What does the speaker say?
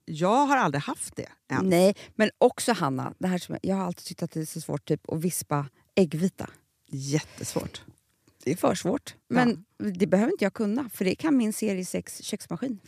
Jag har aldrig haft det än. Nej, men också Hanna, det här som jag, jag har alltid tyckt att det är så svårt typ, att vispa äggvita. Jättesvårt. Det är för svårt. Men ja. det behöver inte jag kunna, för det kan min serie 6 köksmaskin